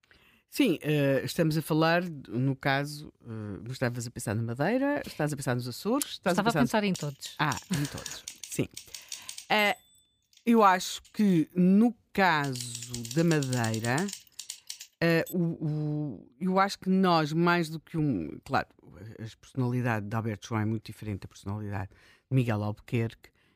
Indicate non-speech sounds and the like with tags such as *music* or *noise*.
Sim, uh, estamos a falar, no caso, uh, estavas a pensar na Madeira, estás a pensar nos Açores... Estás Estava a pensar, a pensar em... em todos. Ah, em todos, *laughs* sim. Uh, eu acho que, no caso da Madeira... Uh, o, o, eu acho que nós, mais do que um. Claro, a personalidade de Alberto João é muito diferente da personalidade de Miguel Albuquerque,